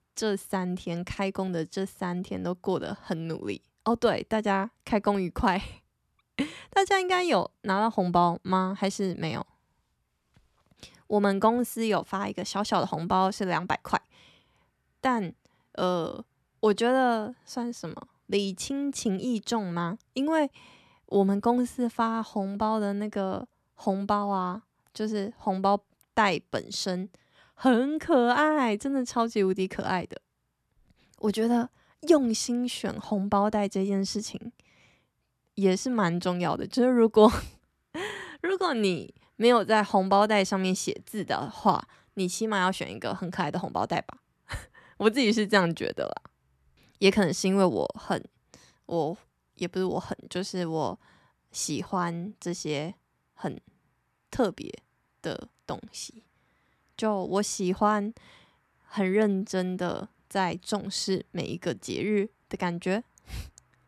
这三天开工的这三天都过得很努力哦。对，大家开工愉快！大家应该有拿到红包吗？还是没有？我们公司有发一个小小的红包，是两百块，但呃，我觉得算什么礼轻情意重吗？因为我们公司发红包的那个红包啊。就是红包袋本身很可爱，真的超级无敌可爱的。我觉得用心选红包袋这件事情也是蛮重要的。就是如果如果你没有在红包袋上面写字的话，你起码要选一个很可爱的红包袋吧。我自己是这样觉得啦。也可能是因为我很，我也不是我很，就是我喜欢这些很特别。的东西，就我喜欢很认真的在重视每一个节日的感觉